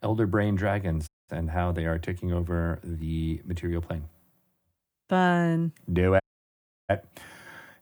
Elder Brain Dragons and how they are taking over the material plane. Fun. Do it.